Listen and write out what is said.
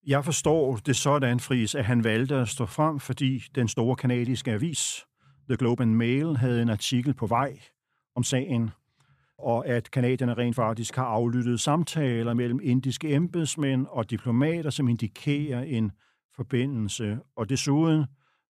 Jeg forstår det sådan, Friis, at han valgte at stå frem, fordi den store kanadiske avis, The Globe and Mail, havde en artikel på vej om sagen, og at kanadierne rent faktisk har aflyttet samtaler mellem indiske embedsmænd og diplomater, som indikerer en forbindelse. Og desuden